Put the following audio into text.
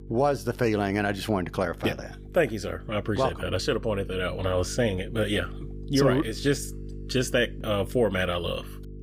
was the feeling, and I just wanted to clarify yeah. that. Thank you, sir. I appreciate Welcome. that. I should have pointed that out when I was saying it, but yeah, you're so, right. It's just just that uh, format I love.